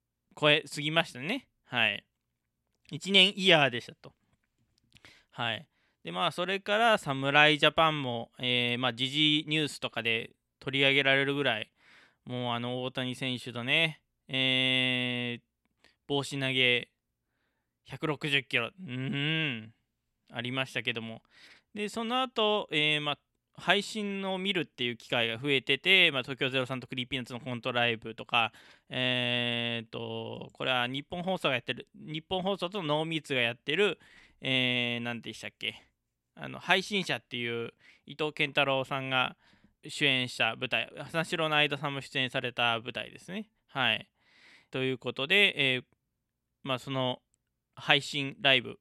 超えすぎましたね、はい。1年イヤーでしたと。はいでまあ、それから侍ジャパンも、じ時事ニュースとかで。取り上げられるぐらいもうあの大谷選手とね、えー、帽子投げ160キロ、うん、ありましたけども。で、その後えーま、配信を見るっていう機会が増えてて、ま東京ゼロ y とクリーピーナッツのコントライブとか、えー、と、これは日本放送がやってる、日本放送とノーミーツがやってる、えー、なんでしたっけ、あの配信者っていう、伊藤健太郎さんが、主演した舞台、朝代の間さんも出演された舞台ですね。はい、ということで、えーまあ、その配信、ライブ